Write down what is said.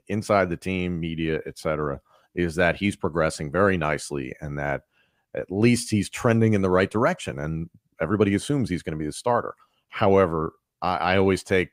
inside the team, media, etc., is that he's progressing very nicely. And that at least he's trending in the right direction. And everybody assumes he's going to be the starter. However, I, I always take